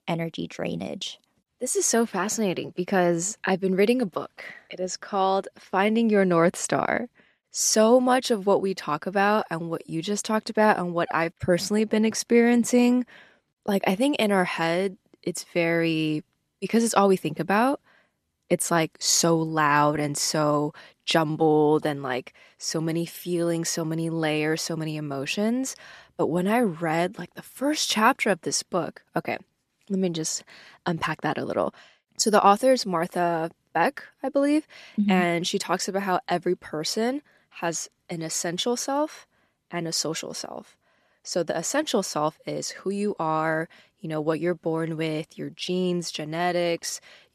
energy drainage. This is so fascinating because I've been reading a book, it is called Finding Your North Star. So much of what we talk about, and what you just talked about, and what I've personally been experiencing, like I think in our head, it's very because it's all we think about. It's like so loud and so jumbled, and like so many feelings, so many layers, so many emotions. But when I read like the first chapter of this book, okay, let me just unpack that a little. So the author is Martha Beck, I believe, mm-hmm. and she talks about how every person has an essential self and a social self. So, the essential self is who you are, you know, what you're born with, your genes, genetics,